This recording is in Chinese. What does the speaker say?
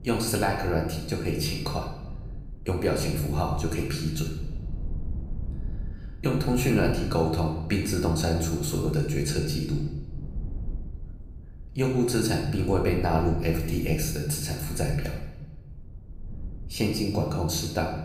用 Slack 软体就可以请款，用表情符号就可以批准，用通讯软体沟通，并自动删除所有的决策记录。用户资产并未被纳入 FTX 的资产负债表，现金管控失当